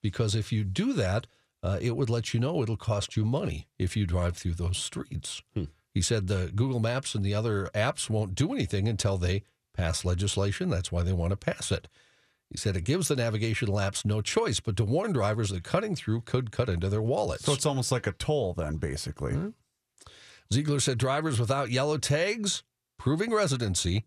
Because if you do that, uh, it would let you know it'll cost you money if you drive through those streets. Hmm. He said the Google Maps and the other apps won't do anything until they pass legislation. That's why they want to pass it. He said it gives the navigation apps no choice but to warn drivers that cutting through could cut into their wallets. So it's almost like a toll, then, basically. Mm-hmm. Ziegler said drivers without yellow tags proving residency